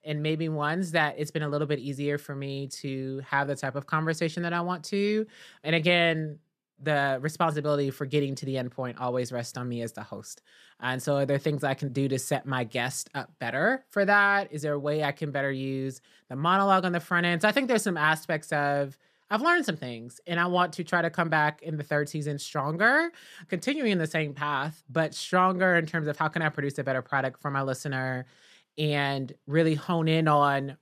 and maybe ones that it's been a little bit easier for me to have the type of conversation that I want to. And again, the responsibility for getting to the end point always rests on me as the host. And so, are there things I can do to set my guest up better for that? Is there a way I can better use the monologue on the front end? So, I think there's some aspects of I've learned some things and I want to try to come back in the third season stronger, continuing in the same path, but stronger in terms of how can I produce a better product for my listener? and really hone in on